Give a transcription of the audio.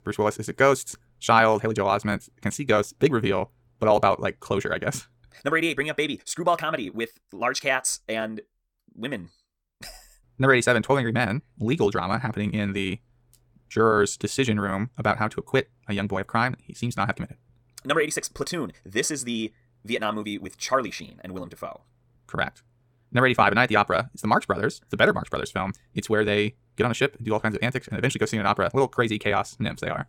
bruce willis is a ghost child haley joel osment can see ghosts big reveal but all about like closure i guess number 88 bringing up baby screwball comedy with Large cats and women. Number 87, 12 Angry Men, legal drama happening in the juror's decision room about how to acquit a young boy of crime that he seems to not have committed. Number 86, Platoon. This is the Vietnam movie with Charlie Sheen and Willem Defoe. Correct. Number 85, A Night at the Opera. It's the Marx Brothers the better marx brothers film it's where they get on a ship and do all kinds of antics and eventually go see an opera little crazy chaos nymphs they are